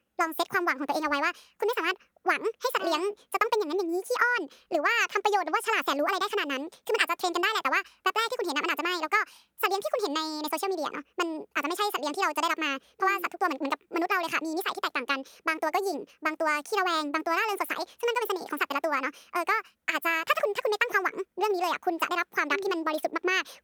ลองเซตความหวังของตัวววเเอองาาาาไไ้่่คุณมมสรถหวังให้สัตว์เลี้ยงจะต้องเป็นอย่างนั้นอย่างนี้ขี้อ้อนหรือว่าทําประโยชน์ว่าฉลาดแสนรู้อะไรได้ขนาดนั้นคือมันอาจจะเทรนกันได้แหละแต่ว่าแวบ,บแรกที่คุณเห็นอนะ่ะมันอาจจะไม่แล้วก็สัตว์เลี้ยงที่คุณเห็นในในโซเชียลมีเดียเนาะมันอาจจะไม่ใช่สัตว์เลี้ยงที่เราจะได้รับมามเพราะว่าสัตว์ทุกตัวเหมือนเหมือนกับมนุษย์เราเลยค่ะมีนิสัยที่แตกต่างกันบางตัวก็หยิ่งบางตัวขี้ระแวงบางตัวร่าเริงสดใสซึ่งนั่นก็เป็นเสน่ห์ของสัตว์แต่ละตัวเนาะเออก็อาจจะถ้าถ้าคุณถ้าคุณไม่ตั้งความหวังเรื่องนี้เลยอ่ะคุณจะได้รับความรักที่มันบริสุทธิ์มาก